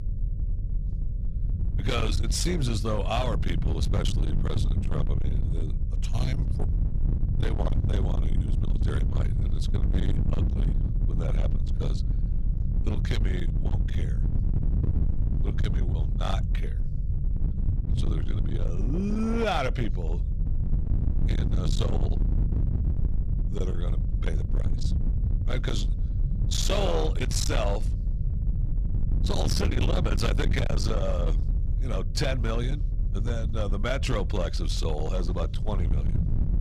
Because it seems as though our people, especially President Trump, I mean, a time for they want they want to use military might, and it's going to be ugly when that happens because. Little Kimmy won't care. Little Kimmy will not care. And so there's going to be a lot of people in uh, Seoul that are going to pay the price. Right? Because Seoul itself, Seoul City Limits, I think has, uh, you know, 10 million. And then uh, the Metroplex of Seoul has about 20 million.